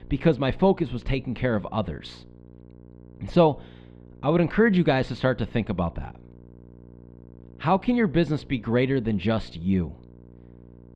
because my focus was taking care of others and so i would encourage you guys to start to think about that how can your business be greater than just you